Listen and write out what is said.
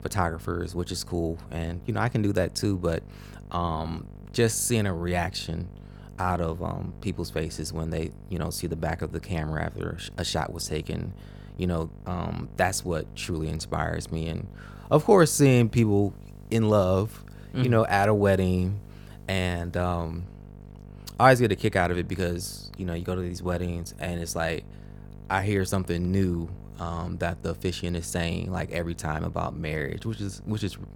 which is cool. And, you know, I can do that too, but, um, just seeing a reaction out of, um, people's faces when they, you know, see the back of the camera after a shot was taken, you know, um, that's what truly inspires me. And of course seeing people in love, mm-hmm. you know, at a wedding and, um, I always get a kick out of it because, you know, you go to these weddings and it's like, I hear something new um, that the officiant is saying like every time about marriage, which is, which is